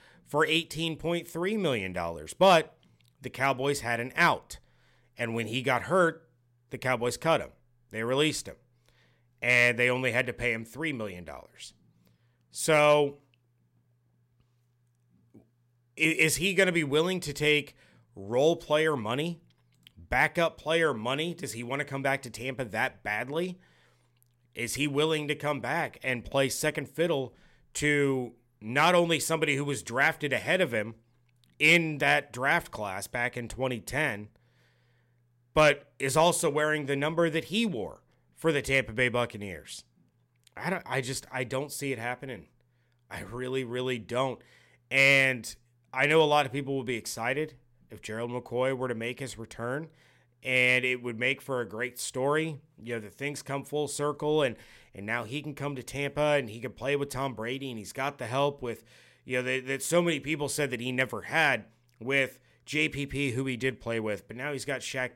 For $18.3 million, but the Cowboys had an out. And when he got hurt, the Cowboys cut him. They released him. And they only had to pay him $3 million. So is he going to be willing to take role player money, backup player money? Does he want to come back to Tampa that badly? Is he willing to come back and play second fiddle to not only somebody who was drafted ahead of him in that draft class back in 2010 but is also wearing the number that he wore for the Tampa Bay Buccaneers. I don't I just I don't see it happening. I really really don't. And I know a lot of people will be excited if Gerald McCoy were to make his return. And it would make for a great story, you know. The things come full circle, and, and now he can come to Tampa, and he can play with Tom Brady, and he's got the help with, you know, that so many people said that he never had with JPP, who he did play with. But now he's got Shaq